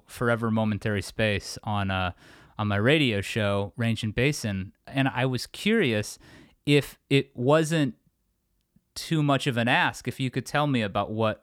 Forever Momentary Space, on a uh, on my radio show, Range and Basin, and I was curious if it wasn't too much of an ask if you could tell me about what